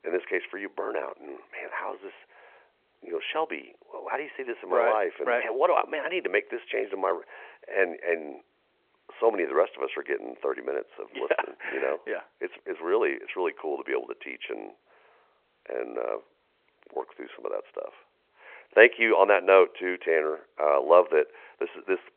in this case, for you, burnout and man, how's this? You know, Shelby, how do you see this in my right, life? And right. man, what do I? Man, I need to make this change in my. And and so many of the rest of us are getting thirty minutes of listening. Yeah. You know, yeah, it's it's really it's really cool to be able to teach and and uh, work through some of that stuff. Thank you on that note too, Tanner. Uh, love that this this